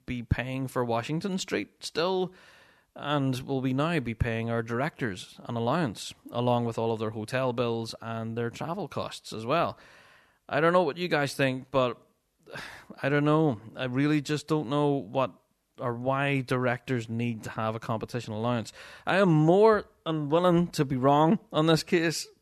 be paying for Washington Street still? And will we now be paying our directors an allowance along with all of their hotel bills and their travel costs as well? I don't know what you guys think, but I don't know. I really just don't know what or why directors need to have a competition allowance i am more unwilling to be wrong on this case